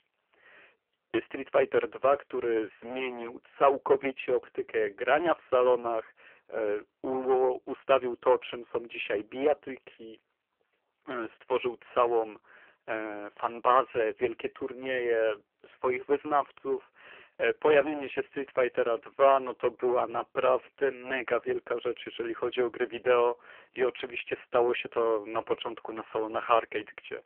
Street Fighter 2, który zmienił całkowicie optykę grania w salonach, ustawił to, czym są dzisiaj bijatyki, stworzył całą fanbazę, wielkie turnieje swoich wyznawców, pojawienie się Street Fightera 2, no to była naprawdę mega wielka rzecz, jeżeli chodzi o gry wideo i oczywiście stało się to na początku na salonach arcade, gdzie,